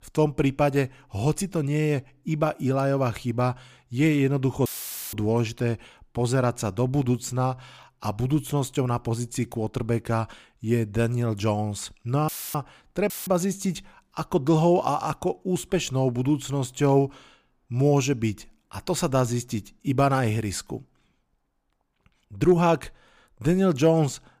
V tom prípade, hoci to nie je iba Ilajova chyba, je jednoducho dôležité pozerať sa do budúcna a budúcnosťou na pozícii quarterbacka je Daniel Jones. No a treba zistiť, ako dlhou a ako úspešnou budúcnosťou môže byť. A to sa dá zistiť iba na ihrisku. Druhák, Daniel Jones